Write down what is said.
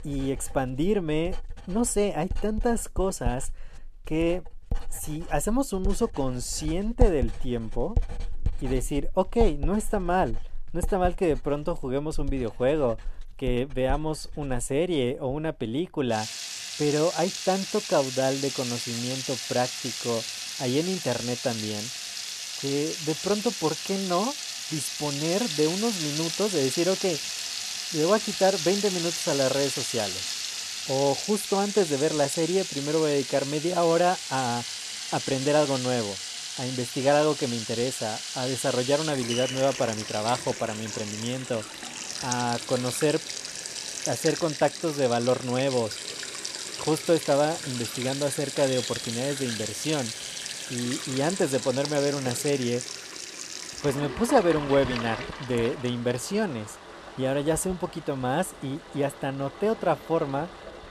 y expandirme. No sé, hay tantas cosas que si hacemos un uso consciente del tiempo y decir, ok, no está mal, no está mal que de pronto juguemos un videojuego, que veamos una serie o una película. Pero hay tanto caudal de conocimiento práctico ahí en Internet también, que de pronto, ¿por qué no disponer de unos minutos de decir, ok, le voy a quitar veinte minutos a las redes sociales o justo antes de ver la serie, primero voy a dedicar media hora a aprender algo nuevo, a investigar algo que me interesa, a desarrollar una habilidad nueva para mi trabajo, para mi emprendimiento, a conocer, a hacer contactos de valor nuevos. Justo estaba investigando acerca de oportunidades de inversión y, y antes de ponerme a ver una serie, pues me puse a ver un webinar de, de inversiones y ahora ya sé un poquito más y, y hasta noté otra forma